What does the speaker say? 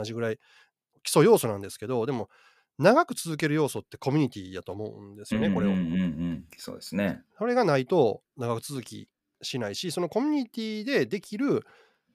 じぐらい基礎要素なんですけどでも長く続ける要素ってコミュニティだやと思うんですよね、うんうんうんうん、これをそうですねそれがないと長く続きしないしそのコミュニティでできる